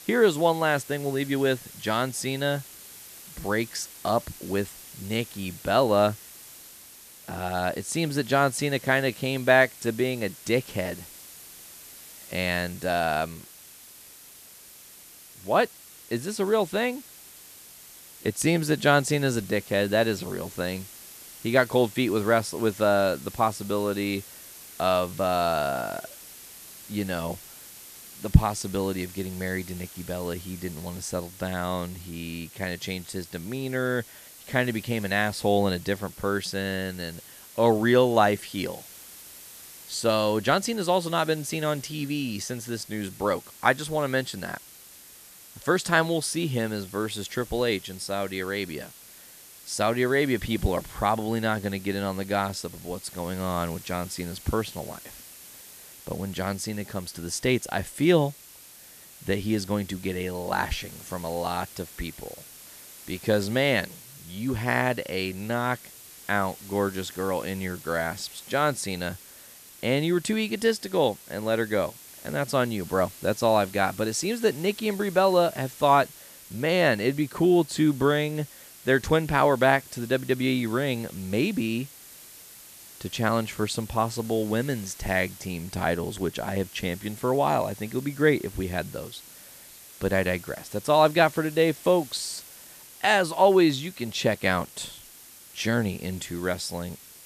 here is one last thing we'll leave you with John Cena breaks up with Nikki Bella. Uh, it seems that John Cena kind of came back to being a dickhead. And um, what is this a real thing? It seems that John Cena is a dickhead. That is a real thing. He got cold feet with wrest- with uh, the possibility of uh, you know the possibility of getting married to Nikki Bella. He didn't want to settle down. He kind of changed his demeanor. He kind of became an asshole and a different person and a real life heel. So John Cena has also not been seen on TV since this news broke. I just want to mention that. The first time we'll see him is versus Triple H in Saudi Arabia. Saudi Arabia people are probably not going to get in on the gossip of what's going on with John Cena's personal life. But when John Cena comes to the States, I feel that he is going to get a lashing from a lot of people. Because man, you had a knock-out gorgeous girl in your grasps, John Cena. And you were too egotistical and let her go. And that's on you, bro. That's all I've got. But it seems that Nikki and Brie Bella have thought, man, it'd be cool to bring their twin power back to the WWE ring, maybe to challenge for some possible women's tag team titles, which I have championed for a while. I think it would be great if we had those. But I digress. That's all I've got for today, folks. As always, you can check out Journey into Wrestling